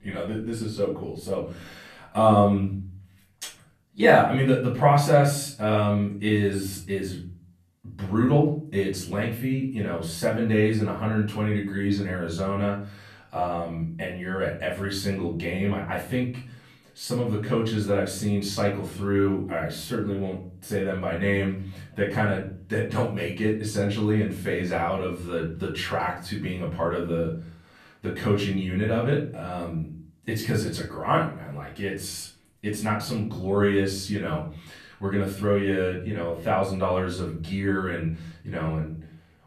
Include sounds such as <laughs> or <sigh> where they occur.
You know, th- this is so cool. So, um, yeah, I mean, the the process um is is brutal. It's lengthy. You know, seven days and one hundred and twenty degrees in Arizona. Um, and you're at every single game. I, I think some of the coaches that I've seen cycle through, I certainly won't say them by name that kind of, <laughs> that don't make it essentially and phase out of the, the track to being a part of the, the coaching unit of it. Um, it's cause it's a grind, man. Like it's, it's not some glorious, you know, we're going to throw you, you know, a thousand dollars of gear and, you know, and